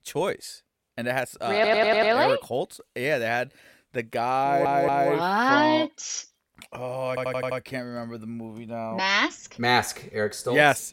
choice, and it has uh, really? Eric Holtz. Yeah, they had the guy. What? From, oh, I can't remember the movie now. Mask. Mask. Eric Stoltz. Yes,